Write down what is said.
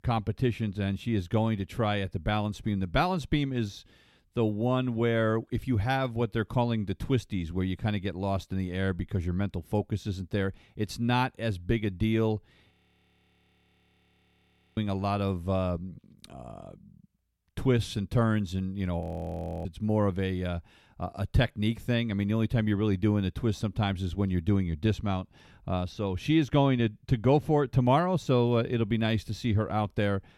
competitions and she is going to try at the balance beam the balance beam is the one where if you have what they're calling the twisties where you kind of get lost in the air because your mental focus isn't there it's not as big a deal doing a lot of um, uh, twists and turns and you know it's more of a uh, a technique thing. I mean, the only time you're really doing a twist sometimes is when you're doing your dismount. Uh, so she is going to, to go for it tomorrow. So uh, it'll be nice to see her out there.